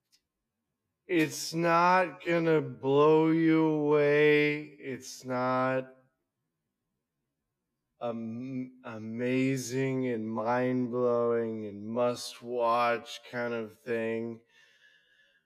it's it's not gonna blow you away it's not am- amazing and mind-blowing and must-watch kind of thing